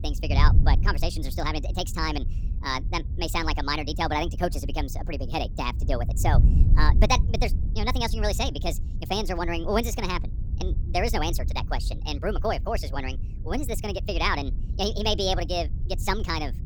things figured out, but conversations are still happening. It, it takes time. And uh, that may sound like a minor detail, but I think to coaches it becomes a pretty big headache to have to deal with it. So, uh, but that, but there's, you know, nothing else you can really say because your know, fans are wondering, well, when's this going to happen? And there is no answer to that question. And Brew McCoy of course is wondering, when is this going to get figured out and yeah you know, he, he may be able to give get some kind of